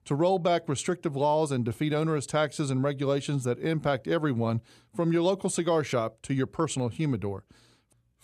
to roll back restrictive laws and defeat onerous taxes and regulations that impact everyone from your local cigar shop to your personal humidor.